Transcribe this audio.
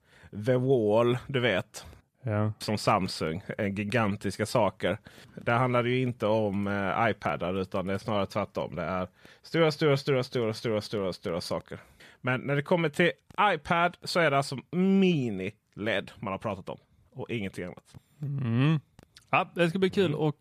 The wall, du vet. Yeah. Som Samsung. Gigantiska saker. Där handlar det ju inte om uh, Ipadar utan det är snarare tvärtom. Det är stora, stora, stora, stora, stora, stora, stora, stora, saker. Men när det kommer till Ipad så är det alltså mini. LED man har pratat om och ingenting annat. Mm. Ja, det ska bli kul och